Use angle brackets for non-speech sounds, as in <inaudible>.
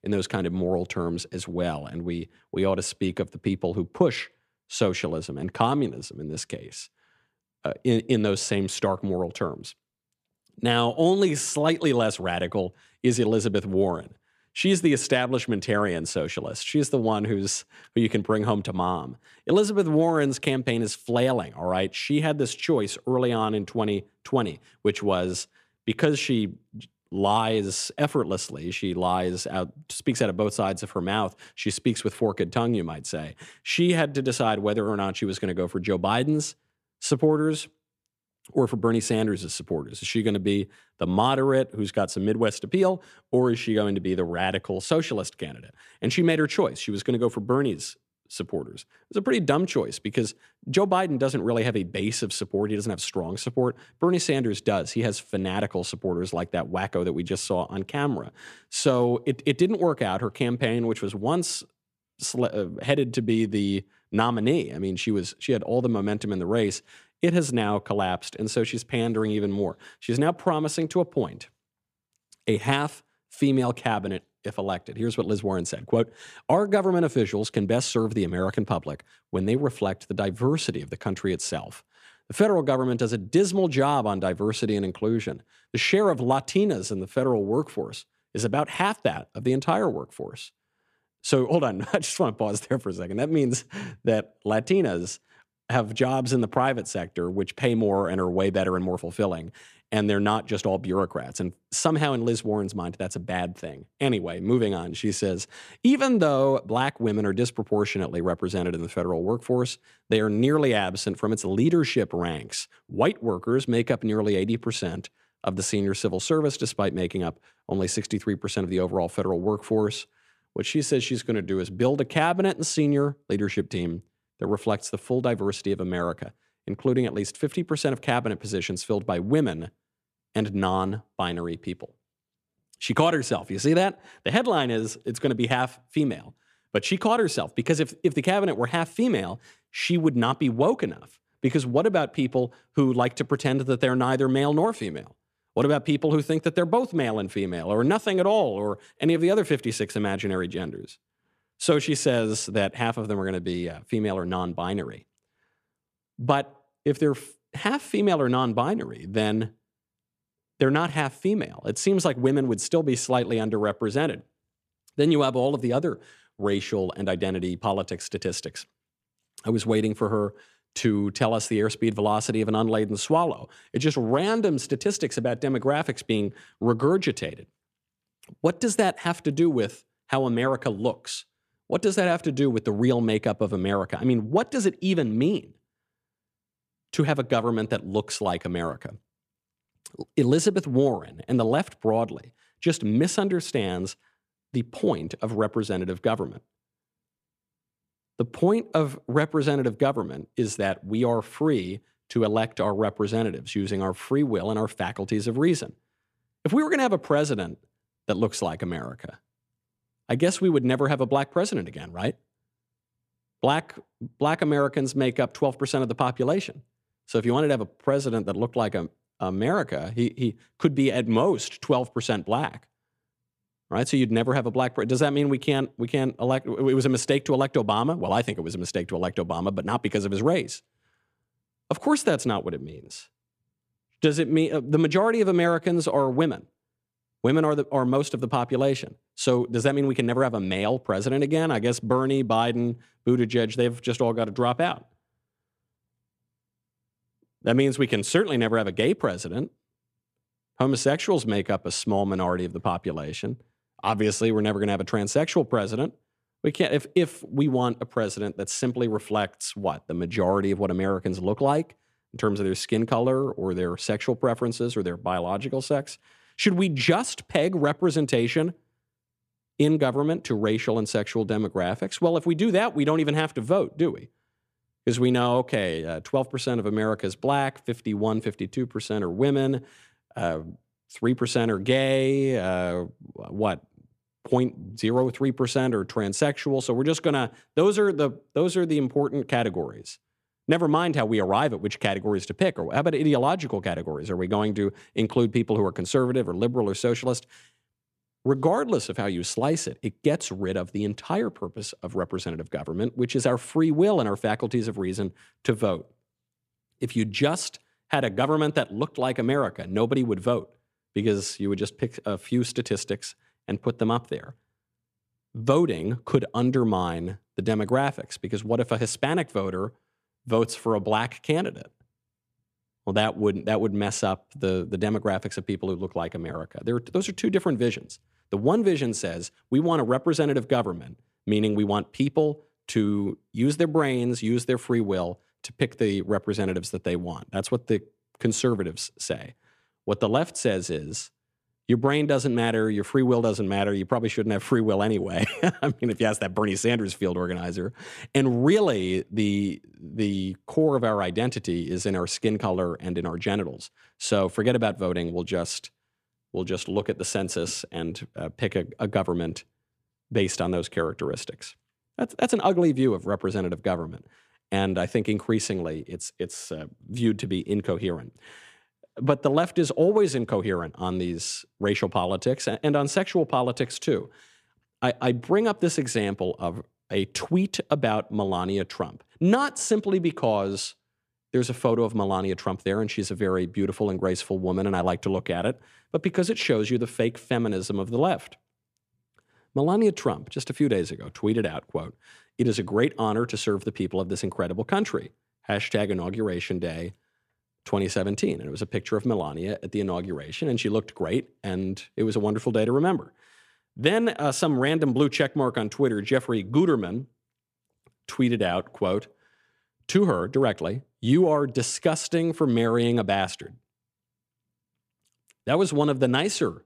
in those kind of moral terms as well. And we, we ought to speak of the people who push socialism and communism in this case uh, in, in those same stark moral terms. Now only slightly less radical is Elizabeth Warren. She's the establishmentarian socialist. She's the one who's who you can bring home to mom. Elizabeth Warren's campaign is flailing, all right? She had this choice early on in 2020, which was because she lies effortlessly. She lies out speaks out of both sides of her mouth. She speaks with forkéd tongue, you might say. She had to decide whether or not she was going to go for Joe Biden's supporters or for Bernie Sanders' supporters. Is she going to be the moderate who's got some Midwest appeal or is she going to be the radical socialist candidate? And she made her choice. She was going to go for Bernie's supporters. It was a pretty dumb choice because Joe Biden doesn't really have a base of support. He doesn't have strong support. Bernie Sanders does. He has fanatical supporters like that wacko that we just saw on camera. So, it it didn't work out her campaign, which was once sl- uh, headed to be the nominee. I mean, she was she had all the momentum in the race it has now collapsed and so she's pandering even more she's now promising to appoint a half female cabinet if elected here's what liz warren said quote our government officials can best serve the american public when they reflect the diversity of the country itself the federal government does a dismal job on diversity and inclusion the share of latinas in the federal workforce is about half that of the entire workforce so hold on i just want to pause there for a second that means that latinas have jobs in the private sector which pay more and are way better and more fulfilling, and they're not just all bureaucrats. And somehow, in Liz Warren's mind, that's a bad thing. Anyway, moving on, she says even though black women are disproportionately represented in the federal workforce, they are nearly absent from its leadership ranks. White workers make up nearly 80% of the senior civil service, despite making up only 63% of the overall federal workforce. What she says she's going to do is build a cabinet and senior leadership team. That reflects the full diversity of America, including at least 50% of cabinet positions filled by women and non binary people. She caught herself. You see that? The headline is it's going to be half female. But she caught herself because if, if the cabinet were half female, she would not be woke enough. Because what about people who like to pretend that they're neither male nor female? What about people who think that they're both male and female, or nothing at all, or any of the other 56 imaginary genders? So she says that half of them are going to be uh, female or non binary. But if they're f- half female or non binary, then they're not half female. It seems like women would still be slightly underrepresented. Then you have all of the other racial and identity politics statistics. I was waiting for her to tell us the airspeed velocity of an unladen swallow. It's just random statistics about demographics being regurgitated. What does that have to do with how America looks? What does that have to do with the real makeup of America? I mean, what does it even mean to have a government that looks like America? Elizabeth Warren and the left broadly just misunderstands the point of representative government. The point of representative government is that we are free to elect our representatives using our free will and our faculties of reason. If we were going to have a president that looks like America, I guess we would never have a black president again, right? Black, black Americans make up 12% of the population. So if you wanted to have a president that looked like a, America, he, he could be at most 12% black. Right? So you'd never have a black president. Does that mean we can't we can elect it was a mistake to elect Obama? Well, I think it was a mistake to elect Obama, but not because of his race. Of course that's not what it means. Does it mean uh, the majority of Americans are women? women are, the, are most of the population so does that mean we can never have a male president again i guess bernie biden Buttigieg, they've just all got to drop out that means we can certainly never have a gay president homosexuals make up a small minority of the population obviously we're never going to have a transsexual president we can't if, if we want a president that simply reflects what the majority of what americans look like in terms of their skin color or their sexual preferences or their biological sex should we just peg representation in government to racial and sexual demographics? Well, if we do that, we don't even have to vote, do we? Because we know, okay, uh, 12% of America is black, 51, 52% are women, uh, 3% are gay, uh, what, 0.03% are transsexual. So we're just going to, those are the those are the important categories. Never mind how we arrive at which categories to pick or how about ideological categories are we going to include people who are conservative or liberal or socialist regardless of how you slice it it gets rid of the entire purpose of representative government which is our free will and our faculties of reason to vote if you just had a government that looked like america nobody would vote because you would just pick a few statistics and put them up there voting could undermine the demographics because what if a hispanic voter votes for a black candidate. Well that wouldn't that would mess up the the demographics of people who look like America. There are, those are two different visions. The one vision says we want a representative government, meaning we want people to use their brains, use their free will to pick the representatives that they want. That's what the conservatives say. What the left says is your brain doesn't matter. Your free will doesn't matter. You probably shouldn't have free will anyway. <laughs> I mean, if you ask that Bernie Sanders field organizer, and really, the the core of our identity is in our skin color and in our genitals. So forget about voting. We'll just we'll just look at the census and uh, pick a, a government based on those characteristics. That's that's an ugly view of representative government, and I think increasingly it's it's uh, viewed to be incoherent but the left is always incoherent on these racial politics and on sexual politics too I, I bring up this example of a tweet about melania trump not simply because there's a photo of melania trump there and she's a very beautiful and graceful woman and i like to look at it but because it shows you the fake feminism of the left melania trump just a few days ago tweeted out quote it is a great honor to serve the people of this incredible country hashtag inauguration day 2017, and it was a picture of Melania at the inauguration, and she looked great, and it was a wonderful day to remember. Then uh, some random blue check mark on Twitter, Jeffrey Guterman, tweeted out, quote, to her directly, You are disgusting for marrying a bastard. That was one of the nicer